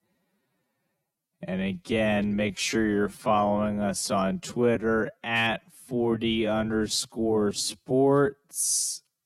And again, make sure you're following us on Twitter at 40 underscore sports